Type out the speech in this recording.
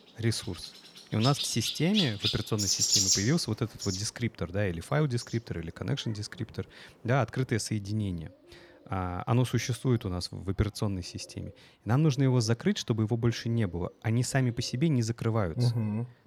ресурс. И у нас в системе, в операционной системе появился вот этот вот дескриптор, да, или файл-дескриптор, или connection-дескриптор, да, открытое соединение. А, оно существует у нас в операционной системе. Нам нужно его закрыть, чтобы его больше не было. Они сами по себе не закрываются. Uh-huh.